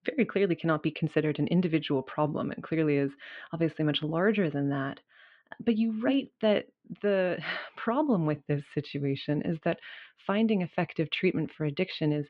very clearly cannot be considered an individual problem and clearly is obviously much larger than that but you write that the problem with this situation is that finding effective treatment for addiction is,